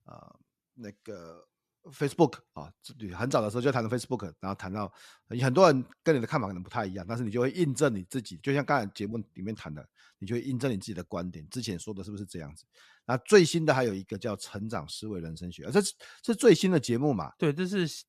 啊、呃、那个 Facebook 啊，很早的时候就谈到 Facebook，然后谈到很多人跟你的看法可能不太一样，但是你就会印证你自己，就像刚才节目里面谈的，你就会印证你自己的观点，之前说的是不是这样子？啊，最新的还有一个叫《成长思维人生学》，这是这是最新的节目嘛？对，这是